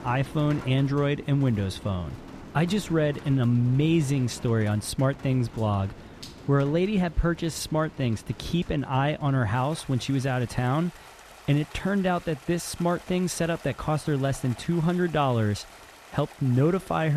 iPhone, Android, and Windows Phone. I just read an amazing story on SmartThings blog. Where a lady had purchased Smart Things to keep an eye on her house when she was out of town. And it turned out that this smart thing setup that cost her less than two hundred dollars helped notify